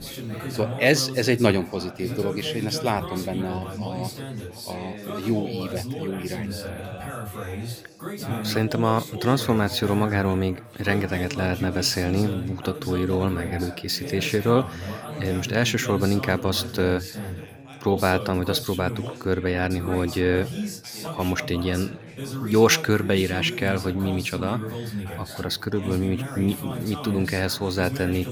Szóval ez ez egy nagyon pozitív dolog, és én ezt látom benne a, a, a jó ívet, a jó irányt. No, szerintem a transformációról magáról még rengeteget lehetne beszélni, bútatóiról, meg előkészítéséről. Most elsősorban inkább azt próbáltam, vagy azt próbáltuk körbejárni, hogy ha most egy ilyen gyors körbeírás kell, hogy mi micsoda, akkor az körülbelül mi, mi, mi, mit tudunk ehhez hozzátenni